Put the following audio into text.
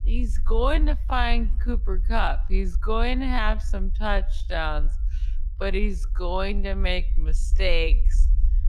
He's going to find Cooper cup. He's going to have some touchdowns, but he's going to make mistakes.